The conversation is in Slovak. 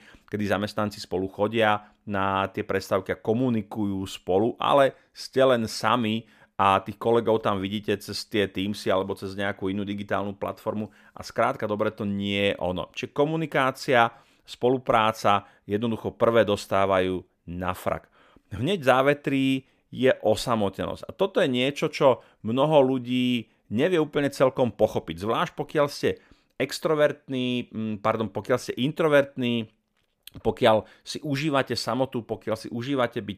kedy zamestnanci spolu chodia na tie prestávky a komunikujú spolu, ale ste len sami a tých kolegov tam vidíte cez tie Teamsy alebo cez nejakú inú digitálnu platformu a skrátka dobre to nie je ono. Čiže komunikácia, spolupráca jednoducho prvé dostávajú na frak. Hneď závetrí je osamotenosť a toto je niečo, čo mnoho ľudí nevie úplne celkom pochopiť, zvlášť pokiaľ ste extrovertní, pardon, pokiaľ ste introvertní, pokiaľ si užívate samotu, pokiaľ si užívate